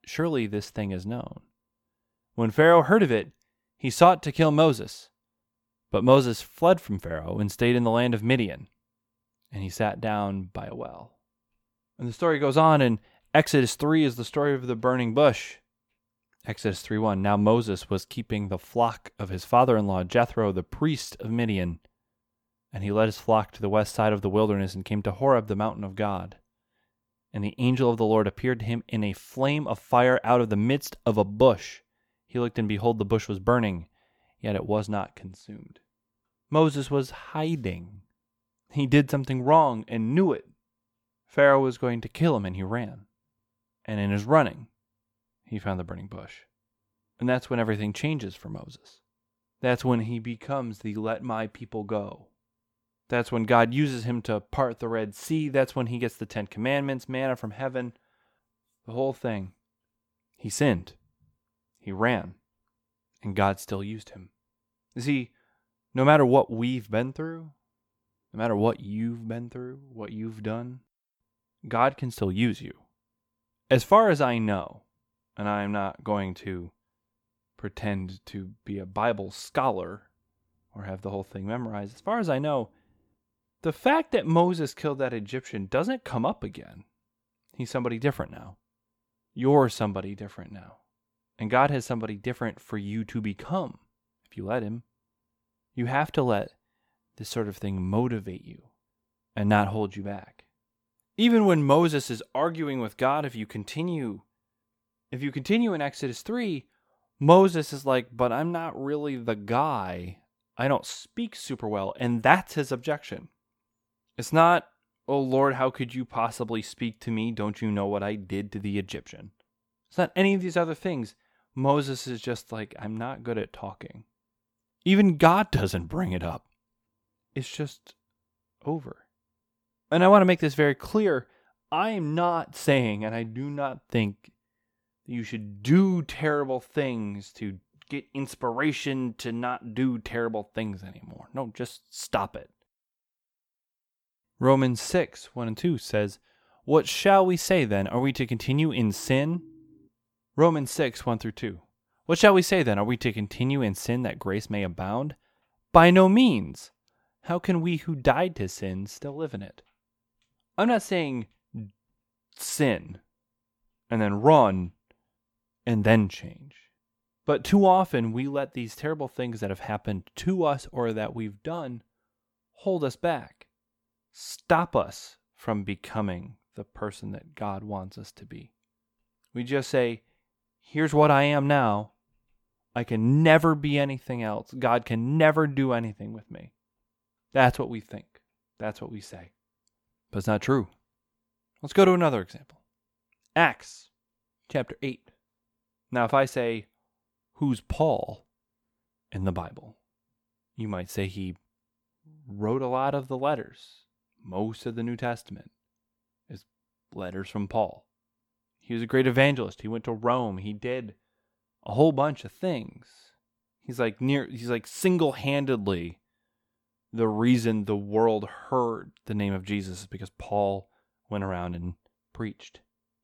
Surely this thing is known. When Pharaoh heard of it, he sought to kill Moses. But Moses fled from Pharaoh and stayed in the land of Midian, and he sat down by a well. And the story goes on, and Exodus 3 is the story of the burning bush. Exodus 3 1. Now Moses was keeping the flock of his father in law, Jethro, the priest of Midian. And he led his flock to the west side of the wilderness and came to Horeb, the mountain of God. And the angel of the Lord appeared to him in a flame of fire out of the midst of a bush. He looked and behold, the bush was burning, yet it was not consumed. Moses was hiding. He did something wrong and knew it. Pharaoh was going to kill him, and he ran. And in his running, he found the burning bush and that's when everything changes for Moses that's when he becomes the let my people go that's when god uses him to part the red sea that's when he gets the 10 commandments manna from heaven the whole thing he sinned he ran and god still used him you see no matter what we've been through no matter what you've been through what you've done god can still use you as far as i know and I am not going to pretend to be a Bible scholar or have the whole thing memorized. As far as I know, the fact that Moses killed that Egyptian doesn't come up again. He's somebody different now. You're somebody different now. And God has somebody different for you to become if you let Him. You have to let this sort of thing motivate you and not hold you back. Even when Moses is arguing with God, if you continue. If you continue in Exodus 3, Moses is like, but I'm not really the guy. I don't speak super well. And that's his objection. It's not, oh Lord, how could you possibly speak to me? Don't you know what I did to the Egyptian? It's not any of these other things. Moses is just like, I'm not good at talking. Even God doesn't bring it up. It's just over. And I want to make this very clear I am not saying, and I do not think. You should do terrible things to get inspiration to not do terrible things anymore. No, just stop it. Romans 6, 1 and 2 says, What shall we say then? Are we to continue in sin? Romans 6, 1 through 2. What shall we say then? Are we to continue in sin that grace may abound? By no means. How can we who died to sin still live in it? I'm not saying sin and then run. And then change. But too often we let these terrible things that have happened to us or that we've done hold us back, stop us from becoming the person that God wants us to be. We just say, Here's what I am now. I can never be anything else. God can never do anything with me. That's what we think. That's what we say. But it's not true. Let's go to another example Acts chapter 8 now if i say who's paul in the bible you might say he wrote a lot of the letters most of the new testament is letters from paul he was a great evangelist he went to rome he did a whole bunch of things he's like near he's like single-handedly the reason the world heard the name of jesus is because paul went around and preached